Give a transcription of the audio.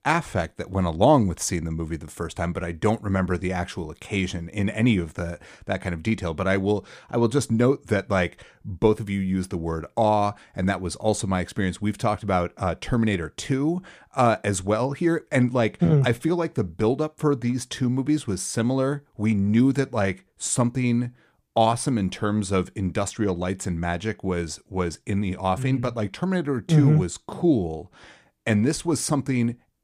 affect that went along with seeing the movie the first time, but I don't remember the actual occasion in any of the, that kind of detail. But I will, I will just note that like both of you used the word awe. And that was also my experience. We've talked about uh, Terminator two uh, as well here. And like, mm-hmm. I feel like the buildup for these two movies was similar. We knew that like something awesome in terms of industrial lights and magic was, was in the offing, mm-hmm. but like Terminator two mm-hmm. was cool and this was something